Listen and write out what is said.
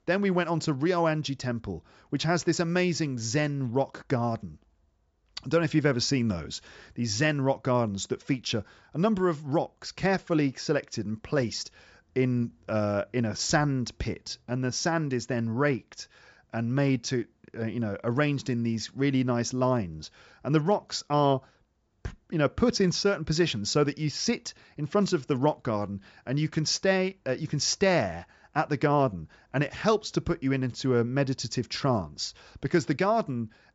then we went on to ryoanji temple which has this amazing zen rock garden i don't know if you've ever seen those these zen rock gardens that feature a number of rocks carefully selected and placed in uh, in a sand pit and the sand is then raked and made to you know, arranged in these really nice lines, and the rocks are, you know, put in certain positions so that you sit in front of the rock garden and you can stay. Uh, you can stare at the garden, and it helps to put you in into a meditative trance because the garden